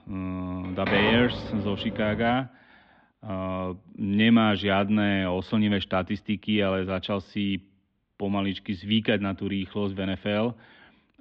The Bears zo Chicago. Nemá žiadne oslnivé štatistiky, ale začal si pomaličky zvýkať na tú rýchlosť v NFL